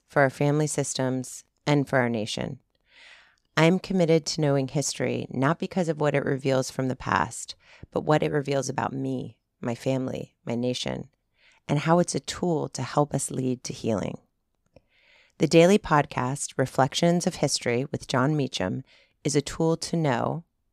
for our family systems and for our nation. i am committed to knowing history not because of what it reveals from the past but what it reveals about me my family my nation and how it's a tool to help us lead to healing the daily podcast reflections of history with john meacham is a tool to know